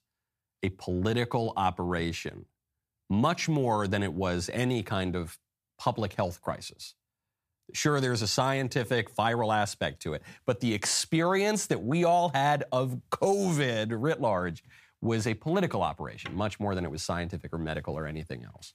a political operation. Much more than it was any kind of public health crisis. Sure, there's a scientific, viral aspect to it, but the experience that we all had of COVID writ large was a political operation, much more than it was scientific or medical or anything else.